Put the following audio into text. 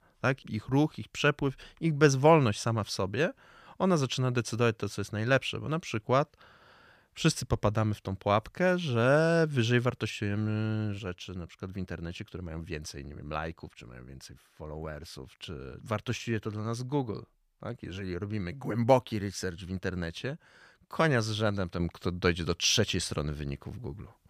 tak? Ich ruch, ich przepływ, ich bezwolność sama w sobie, ona zaczyna decydować to, co jest najlepsze, bo na przykład wszyscy popadamy w tą pułapkę, że wyżej wartościujemy rzeczy na przykład w internecie, które mają więcej, nie wiem, lajków, czy mają więcej followersów, czy wartościuje to dla nas Google, tak? Jeżeli robimy głęboki research w internecie, konia z rzędem, ten, kto dojdzie do trzeciej strony wyników w Google.